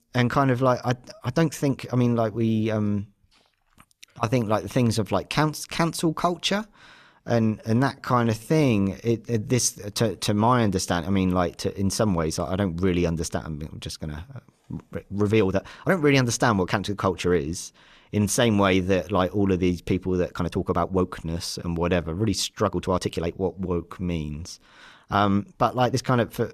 and kind of like I, I don't think i mean like we um, i think like the things of like canc- cancel culture and and that kind of thing it, it, this to, to my understanding i mean like to, in some ways i don't really understand I mean, i'm just gonna r- reveal that i don't really understand what cancel culture is in the same way that like all of these people that kind of talk about wokeness and whatever really struggle to articulate what woke means um, but like this kind of for